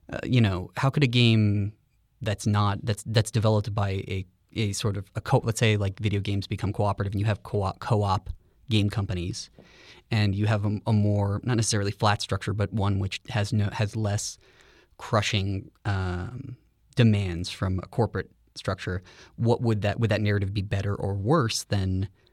you know how could a game that's not that's that's developed by a, a sort of a co- let's say like video games become cooperative and you have co op game companies and you have a, a more not necessarily flat structure but one which has no has less crushing um, demands from a corporate structure what would that would that narrative be better or worse than